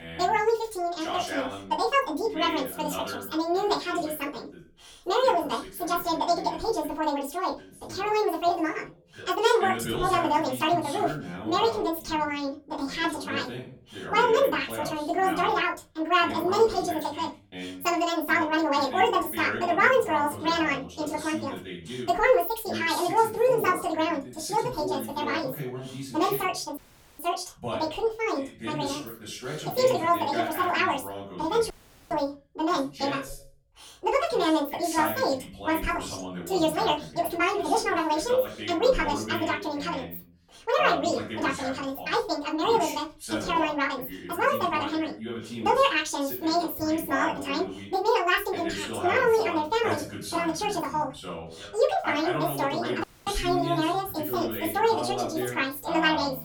They were only 15 and 13, but they felt a deep reverence for the scriptures and they knew they had to do something. Mary Elizabeth suggested that they could get the pages before they were destroyed, but Caroline was afraid of the mob. As the men worked to pull down the building, starting with the roof, Mary convinced Caroline that they had to try. While the men's backs were turned, the girls darted out and grabbed as many pages as they could. Some of the men saw them running away and ordered them to stop, but the Rollins girls ran on into a cornfield. The corn was six feet high, and the girls threw themselves to the ground to shield the pages with their bodies. The men searched and searched, but they couldn't find my great aunts. It seemed to the girls that they hid for several hours, but eventually the men gave up. The book of commandments that these girls saved. Was published. Two years later, it was combined with additional revelations and republished as the Doctrine and Covenants. Whenever I read the Doctrine and Covenants, I think of Mary Elizabeth and Caroline Robbins, as well as their brother Henry. Though their actions may have seemed small at the time, they've made a lasting impact not only on their family, but on the church as a whole. You can find this story and other pioneer narratives in Saints, the story of the Church of Jesus Christ in the latter days.